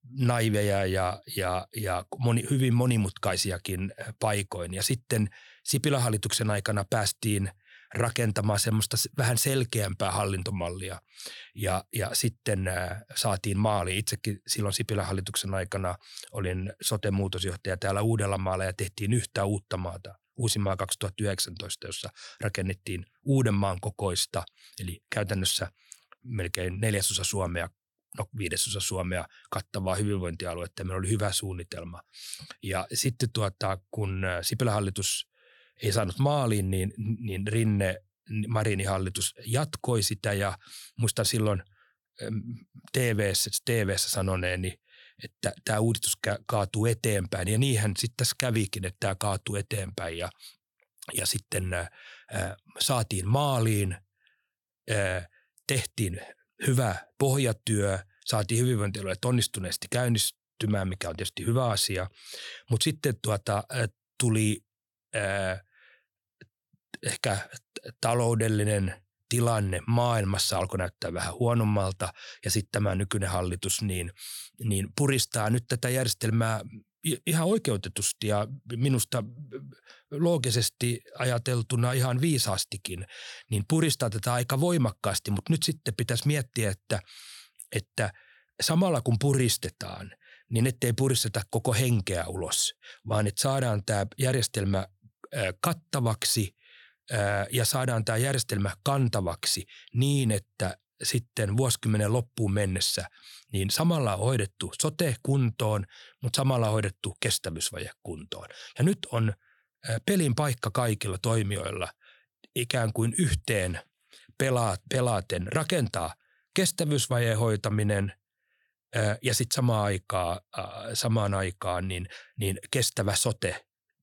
naiveja ja, ja, ja moni, hyvin monimutkaisiakin paikoin. Ja sitten sipilä aikana päästiin – rakentamaan semmoista vähän selkeämpää hallintomallia. Ja, ja sitten saatiin maali. Itsekin silloin sipilähallituksen aikana olin sote-muutosjohtaja täällä maalla ja tehtiin yhtä uutta maata. Uusimaa 2019, jossa rakennettiin Uudenmaan kokoista, eli käytännössä melkein neljäsosa Suomea, no viidesosa Suomea kattavaa hyvinvointialuetta. Meillä oli hyvä suunnitelma. Ja sitten tuota, kun sipilä ei saanut maaliin, niin, niin, Rinne, marinihallitus jatkoi sitä ja muistan silloin tv TV:ssä sanoneeni, että tämä uudistus kaatuu eteenpäin ja niinhän sitten tässä kävikin, että tämä kaatuu eteenpäin ja, ja sitten ää, saatiin maaliin, ää, tehtiin hyvä pohjatyö, saatiin hyvinvointialueet tonnistuneesti käynnistymään, mikä on tietysti hyvä asia, mutta sitten tuota, tuli ehkä taloudellinen tilanne maailmassa alkoi näyttää vähän huonommalta ja sitten tämä nykyinen hallitus niin, niin, puristaa nyt tätä järjestelmää ihan oikeutetusti ja minusta loogisesti ajateltuna ihan viisaastikin, niin puristaa tätä aika voimakkaasti, mutta nyt sitten pitäisi miettiä, että, että samalla kun puristetaan, niin ettei puristeta koko henkeä ulos, vaan että saadaan tämä järjestelmä kattavaksi ja saadaan tämä järjestelmä kantavaksi niin, että sitten vuosikymmenen loppuun mennessä niin samalla on hoidettu sote kuntoon, mutta samalla on hoidettu kestävyysvaje kuntoon. Ja nyt on pelin paikka kaikilla toimijoilla ikään kuin yhteen pelaaten rakentaa kestävyysvajeen hoitaminen ja sitten samaan aikaan niin kestävä sote